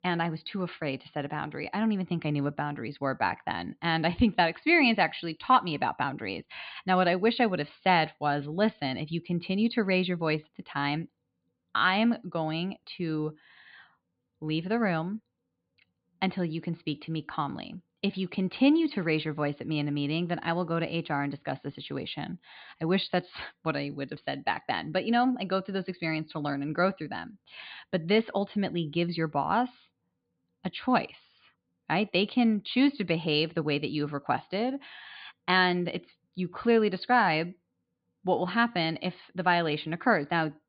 And I was too afraid to set a boundary. I don't even think I knew what boundaries were back then. And I think that experience actually taught me about boundaries. Now, what I wish I would have said was listen, if you continue to raise your voice at the time, I'm going to leave the room until you can speak to me calmly. If you continue to raise your voice at me in a meeting, then I will go to HR and discuss the situation. I wish that's what I would have said back then, but you know, I go through those experiences to learn and grow through them. But this ultimately gives your boss a choice, right? They can choose to behave the way that you have requested. And it's, you clearly describe what will happen if the violation occurs. Now,